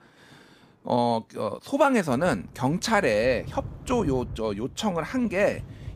어 소방에서는 경찰에 협조요청을 한게